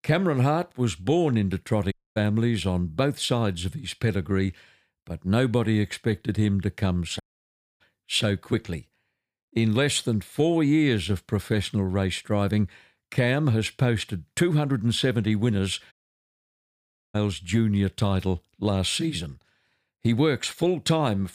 Cameron Hart was born into trotting families on both sides of his pedigree, but nobody expected him to come so so quickly. In less than four years of professional race driving, Cam has posted 270 winners Wales Junior title last season. He works full time